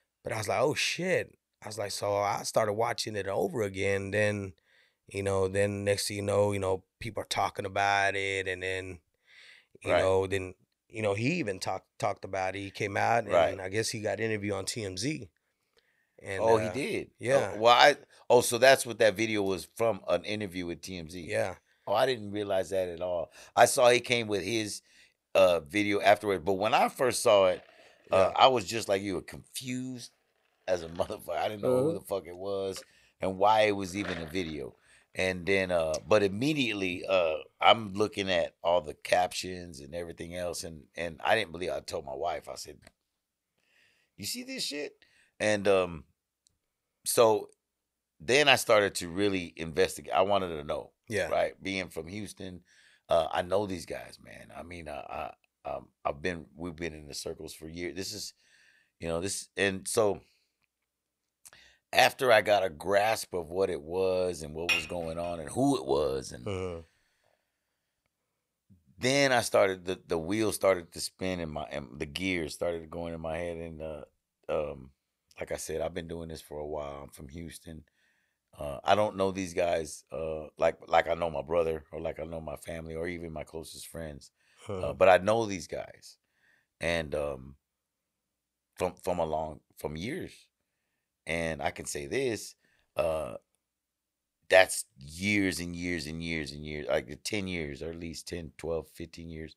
But I was like, Oh shit. I was like, so I started watching it over again. Then, you know, then next thing you know, you know, people are talking about it, and then, you right. know, then you know he even talked talked about it. He came out, right. And I guess he got interviewed on TMZ. And Oh, uh, he did. Yeah. Oh, well, I. Oh, so that's what that video was from—an interview with TMZ. Yeah. Oh, I didn't realize that at all. I saw he came with his, uh, video afterwards. But when I first saw it, yeah. uh, I was just like, you were confused as a motherfucker i didn't know who the fuck it was and why it was even a video and then uh but immediately uh i'm looking at all the captions and everything else and and i didn't believe i told my wife i said you see this shit and um so then i started to really investigate i wanted to know yeah right being from houston uh i know these guys man i mean uh I, I, I, i've been we've been in the circles for years this is you know this and so after I got a grasp of what it was and what was going on and who it was, and uh-huh. then I started the the wheels started to spin and my and the gears started going in my head, and uh, um, like I said, I've been doing this for a while. I'm from Houston. Uh, I don't know these guys uh, like like I know my brother or like I know my family or even my closest friends, uh-huh. uh, but I know these guys, and um, from from a long from years. And I can say this, uh, that's years and years and years and years, like 10 years, or at least 10, 12, 15 years.